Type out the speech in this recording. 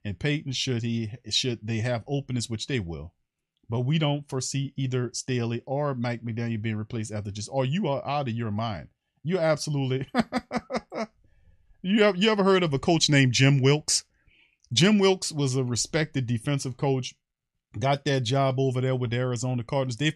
in Peyton should he should they have openness, which they will. But we don't foresee either Staley or Mike McDaniel being replaced at the just or you are out of your mind. You're absolutely you absolutely you ever heard of a coach named Jim Wilkes? Jim Wilkes was a respected defensive coach, got that job over there with the Arizona Cardinals. They